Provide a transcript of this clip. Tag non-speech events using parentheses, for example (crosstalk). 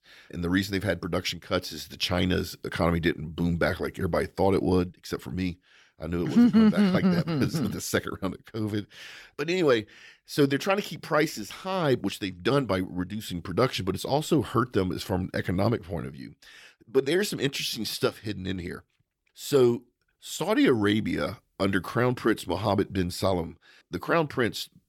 and the reason they've had production cuts is that China's economy didn't boom back like everybody thought it would, except for me. I knew it was going back (laughs) like that because of the second round of COVID. But anyway, so they're trying to keep prices high, which they've done by reducing production, but it's also hurt them from an economic point of view. But there's some interesting stuff hidden in here. So, Saudi Arabia, under Crown Prince Mohammed bin Salem, the Crown Prince